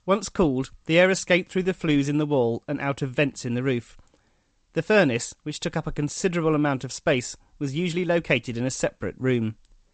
Once cooled, the air escaped through the flues in the wall and out of vents in the roof. The furnace, which took up a considerable amount of space, was usually located in a separate room.